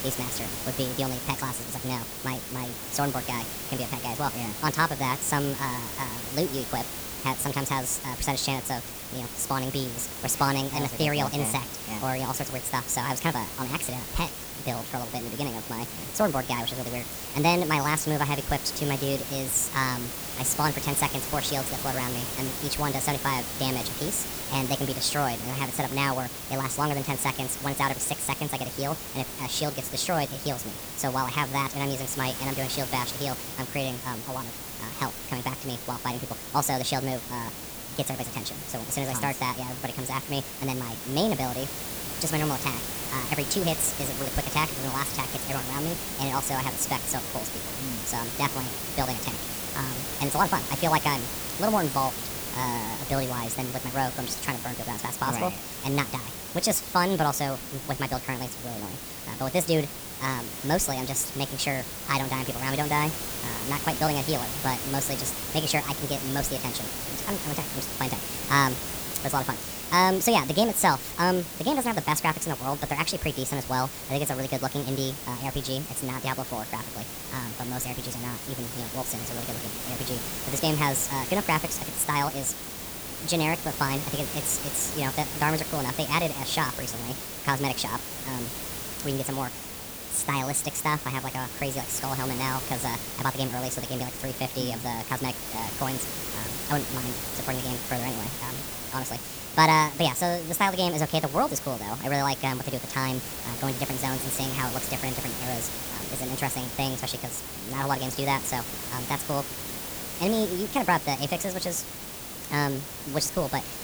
Beastmaster yeah. would be the only pet classes, but it's like no, my my sword board guy can be a pet guy as well. Yeah. On top of that, some uh, uh, loot you equip. Sometimes has a percentage chance of, you know, spawning bees or spawning that an ethereal ridiculous. insect yeah. Yeah. or, you know, all sorts of weird stuff. So I was kind of a, on accident, a pet build for a little bit in the beginning of my yeah. sword and board guy, which is really weird. And then my last move I have equipped to my dude is. Um, I spawn for 10 seconds, four shields that float around me, and each one does 75 damage a piece, and they can be destroyed. And I have it set up now where it lasts longer than 10 seconds. When it's out every six seconds, I get a heal, and if a shield gets destroyed, it heals me. So while I have that, and I'm using smite and I'm doing shield bash to heal, I'm creating um, a lot of uh, health coming back to me while fighting people. Also, the shield move. Uh, Gets everybody's attention. So as soon as Taunts. I start that, yeah, everybody comes after me. And then my main ability, just my normal attack, uh, every two hits is a really quick attack. But then the last attack hits everyone around me. And it also, I have a spec so it pulls people. Mm. So I'm definitely building a tank. Um, and it's a lot of fun. I feel like I'm a little more involved uh, ability wise than with my rogue, who I'm just trying to burn people down as fast as possible right. and not die which is fun but also with my build currently it's really annoying uh, but with this dude um, mostly i'm just making sure i don't die and people around me don't die uh, i'm not quite building a healer but mostly just making sure i can get most of the attention I'm, I'm a tank i'm just playing tank um, but it's a lot of fun. Um, So yeah, the game itself. um, The game doesn't have the best graphics in the world, but they're actually pretty decent as well. I think it's a really good looking indie uh, ARPG. It's not Diablo Four graphically, um, but most ARPGs are not. Even you know, Wolfson is a really good looking ARPG. But this game has uh, good enough graphics. I think the style is generic, but fine. I think it, it's it's you know the, the armors are cool enough. They added a shop recently, cosmetic shop. Um, we can get some more stylistic stuff. I have like a crazy like skull helmet now because uh, I bought the game early, so they gave me like three fifty mm-hmm. of the cosmetic uh, coins. Um, I wouldn't mind supporting the game further anyway, um, honestly. But uh, but yeah, so the style of the game is okay. The world is cool though. I really like um, what they do with the time, uh, going to different zones and seeing how it looks different in different eras um, is an interesting thing, especially because. Not a whole lot of games do that. So, um, that's cool. Enemy, you kind of brought up the affixes, which is, um, which is cool. But